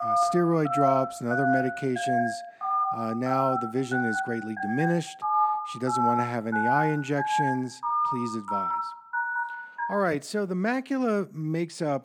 uh, steroid drops and other medications. Uh, now the vision is greatly diminished. She doesn't want to have any eye injections. Please advise. All right, so the macula makes up